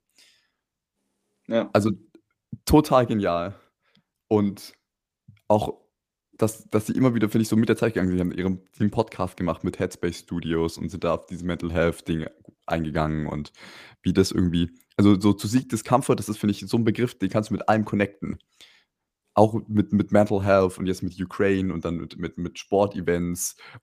Ja. Also total genial. Und auch, dass, dass sie immer wieder, finde ich, so mit der Zeit gegangen sind, sie haben ihren Team Podcast gemacht mit Headspace Studios und sie da auf diese Mental Health-Dinge. Eingegangen und wie das irgendwie, also so zu Sieg des Kampfes, das ist, finde ich, so ein Begriff, den kannst du mit allem connecten. Auch mit, mit Mental Health und jetzt mit Ukraine und dann mit, mit, mit Sportevents